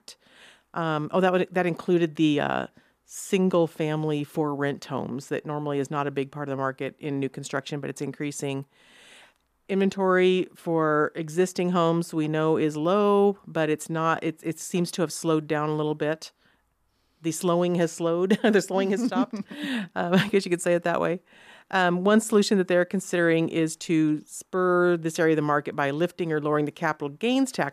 Um, oh, that, would, that included the uh, single-family for rent homes that normally is not a big part of the market in new construction, but it's increasing. Inventory for existing homes, we know is low, but it's not it, it seems to have slowed down a little bit. The slowing has slowed. the slowing has stopped. uh, I guess you could say it that way. Um, one solution that they're considering is to spur this area of the market by lifting or lowering the capital gains